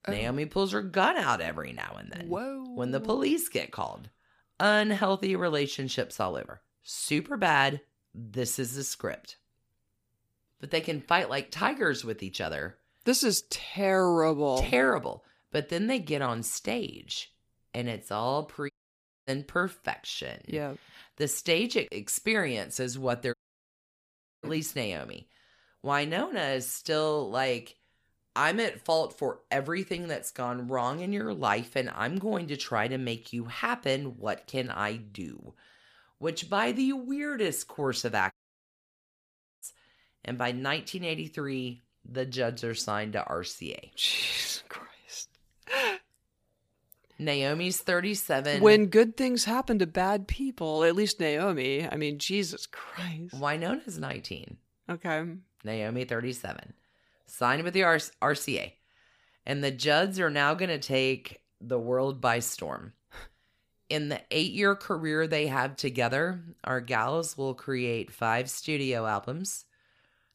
Naomi pulls her gun out every now and then. Whoa. When the police get called, unhealthy relationships all over. Super bad. This is the script. But they can fight like tigers with each other. This is terrible. Terrible. But then they get on stage. And it's all pretense and perfection. Yeah, the stage experience is what they're at least Naomi. Why is still like, I'm at fault for everything that's gone wrong in your life, and I'm going to try to make you happen. What can I do? Which, by the weirdest course of accidents, 1983, the judges are signed to RCA. Jesus Christ. Naomi's 37. When good things happen to bad people, at least Naomi, I mean, Jesus Christ. Why, known as 19? Okay. Naomi, 37. Signed with the R- RCA. And the Juds are now going to take the world by storm. In the eight year career they have together, our gals will create five studio albums,